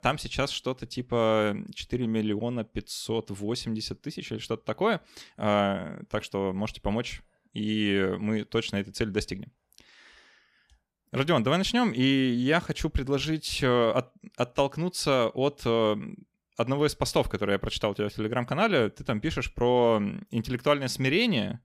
Там сейчас что-то типа 4 миллиона 580 тысяч или что-то такое, так что можете помочь, и мы точно этой цель достигнем. Родион, давай начнем. И я хочу предложить от, оттолкнуться от одного из постов, который я прочитал у тебя в телеграм-канале. Ты там пишешь про интеллектуальное смирение.